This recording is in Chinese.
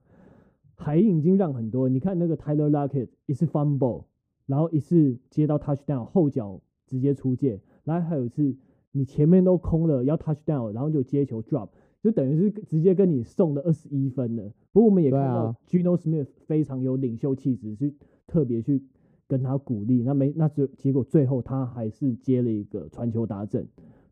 ，海鹰已经让很多。你看那个 Tyler Locket 一次 fumble，然后一次接到 touchdown，后脚直接出界。然后还有一次，你前面都空了要 touchdown，然后就接球 drop，就等于是直接跟你送了二十一分的。不过我们也看到 Gino、啊、Smith 非常有领袖气质，去特别去跟他鼓励。那没，那就结果最后他还是接了一个传球达阵。